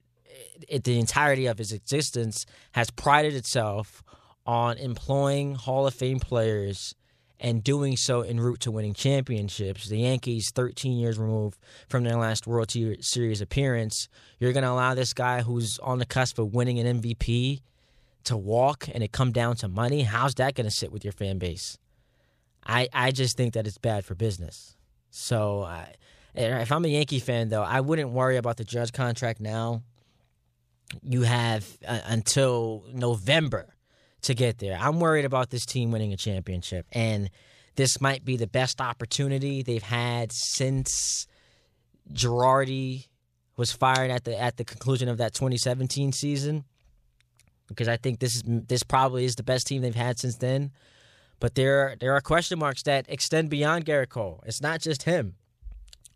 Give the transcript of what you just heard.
it, the entirety of its existence has prided itself on employing Hall of Fame players. And doing so en route to winning championships, the Yankees, 13 years removed from their last World Series appearance, you're going to allow this guy who's on the cusp of winning an MVP to walk and it come down to money. How's that going to sit with your fan base? I I just think that it's bad for business. So, I, if I'm a Yankee fan though, I wouldn't worry about the Judge contract now. You have uh, until November. To get there, I'm worried about this team winning a championship, and this might be the best opportunity they've had since Girardi was fired at the at the conclusion of that 2017 season. Because I think this is, this probably is the best team they've had since then. But there are, there are question marks that extend beyond Gary Cole. It's not just him.